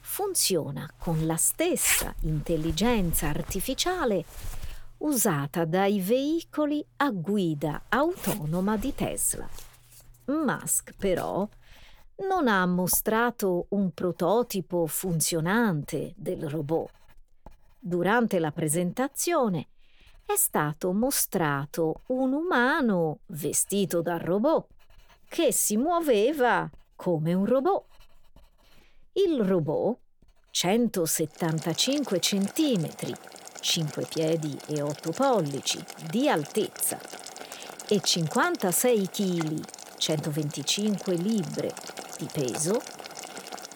funziona con la stessa intelligenza artificiale usata dai veicoli a guida autonoma di Tesla. Musk però non ha mostrato un prototipo funzionante del robot. Durante la presentazione è stato mostrato un umano vestito dal robot che si muoveva come un robot. Il robot, 175 centimetri, 5 piedi e 8 pollici di altezza e 56 chili, 125 libbre di peso,